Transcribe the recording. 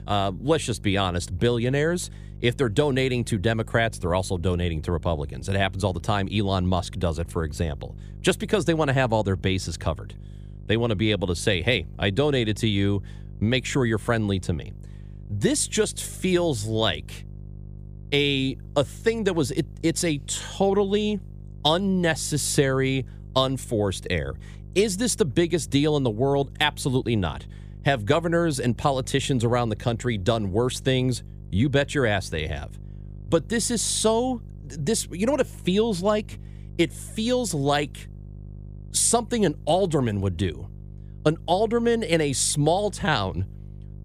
uh, let's just be honest, billionaires, if they're donating to Democrats, they're also donating to Republicans. It happens all the time. Elon Musk does it, for example, just because they want to have all their bases covered. They want to be able to say, hey, I donated to you make sure you're friendly to me this just feels like a, a thing that was it, it's a totally unnecessary unforced error is this the biggest deal in the world absolutely not have governors and politicians around the country done worse things you bet your ass they have but this is so this you know what it feels like it feels like something an alderman would do an alderman in a small town